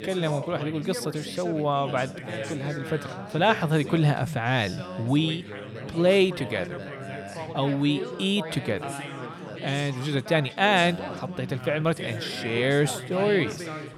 وكل واحد يقول قصته إيش سوى بعد كل هذه الفترة، فلاحظ هذه كلها أفعال وي Play together, uh, we eat together, and just any and and share stories